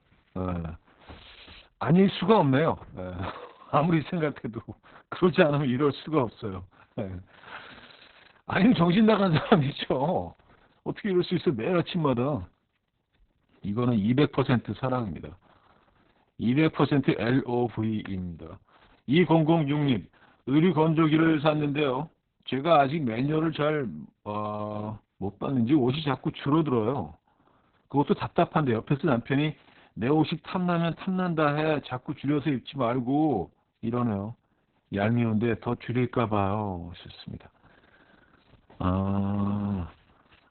에. 아닐 수가 없네요. 에. 아무리 생각해도. 그러지 않으면 이럴 수가 없어요. 에. 아니면 정신 나간 사람이죠. 어떻게 이럴 수 있어요? 매일 아침마다. 이거는 200% 사랑입니다. 200% LOV입니다. 2006립, 의류 건조기를 샀는데요. 제가 아직 매뉴얼을 잘못봤는지 어, 옷이 자꾸 줄어들어요. 그것도 답답한데, 옆에서 남편이 내 옷이 탐나면 탐난다 해 자꾸 줄여서 입지 말고 이러네요. 얄미운데 더 줄일까 봐요. 좋습니다. 어,